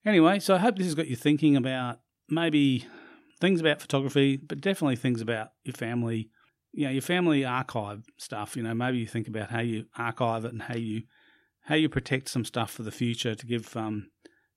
Anyway, so I hope this has got you thinking about maybe things about photography, but definitely things about your family. You know, your family archive stuff. You know, maybe you think about how you archive it and how you how you protect some stuff for the future to give um,